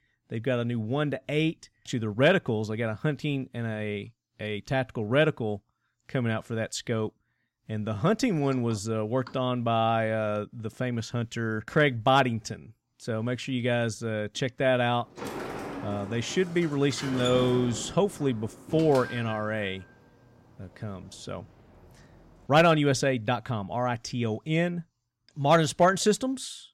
they've got a new one to eight. To the reticles. I got a hunting and a, a tactical reticle coming out for that scope. And the hunting one was uh, worked on by uh, the famous hunter Craig Boddington. So make sure you guys uh, check that out. Uh, they should be releasing those hopefully before NRA uh, comes. So right on USA.com, R I T O N, Modern Spartan Systems.